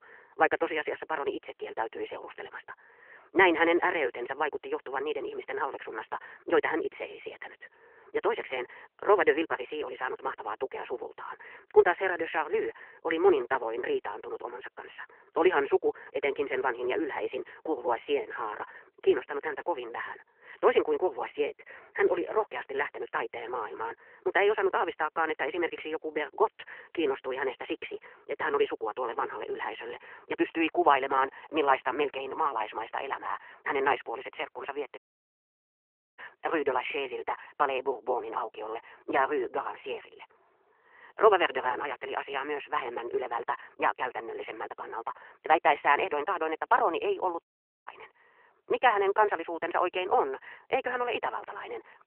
vaikka tosiasiassa paroni itse kieltäytyi seurustelemasta. Näin hänen äreytensä vaikutti johtuvan niiden ihmisten halveksunnasta, joita hän itse ei sietänyt. Ja toisekseen Rova de Villeparisi oli saanut mahtavaa tukea suvultaan, kun taas herra de Charlie oli monin tavoin riitaantunut omansa kanssa. Olihan suku, etenkin sen vanhin ja ylhäisin, kurvoa haara, kiinnostanut häntä kovin vähän. Toisin kuin kurvoa siet, hän oli rohkeasti lähtenyt taiteen maailmaan mutta ei osannut aavistaakaan, että esimerkiksi joku Bergot kiinnostui hänestä siksi, että hän oli sukua tuolle vanhalle ylhäisölle ja pystyi kuvailemaan millaista melkein maalaismaista elämää hänen naispuoliset serkkunsa viettivät Rue de la Chaisilta, Palais Bourbonin aukiolle ja Rue Garancierille. Rova Verderain ajatteli asiaa myös vähemmän ylevältä ja käytännöllisemmältä kannalta, väittäessään ehdoin tahdoin, että paroni ei ollut ranskalainen. Mikä hänen kansallisuutensa oikein on? Eikö hän ole itävaltalainen?